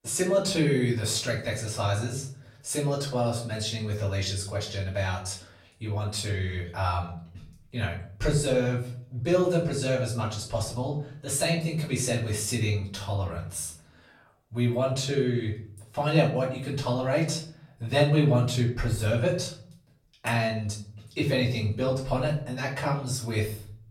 similar to the strength exercises, similar to what I was mentioning with Alicia's question about you want to, um, you know, preserve, build and preserve as much as possible, the same thing can be said with sitting tolerance. We want to find out what you can tolerate, then we want to preserve it, and if anything, build upon it. And that comes with